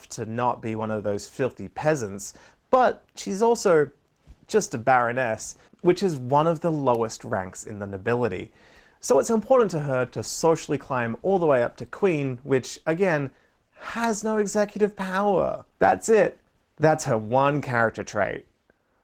to not be one of those filthy peasants, but she's also just a baroness. Which is one of the lowest ranks in the nobility. So it's important to her to socially climb all the way up to Queen, which, again, has no executive power. That's it. That's her one character trait.